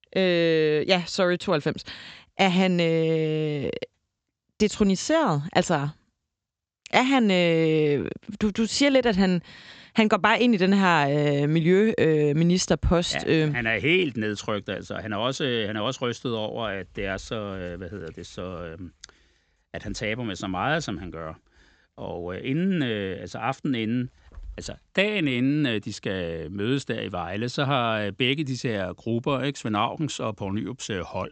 øh, ja, sorry 92. Er han øh, detroniseret? Altså er han? Øh... Du, du siger lidt, at han, han går bare ind i den her øh, miljøministerpost. Øh, ja, øh... Han er helt nedtrykt altså. Han er også øh, han er også rystet over, at det er så øh, hvad hedder det så. Øh at han taber med så meget som han gør. Og inden altså aftenen inden, altså dagen inden de skal mødes der i Vejle, så har begge disse her grupper, ikke Sven og Paul Nyops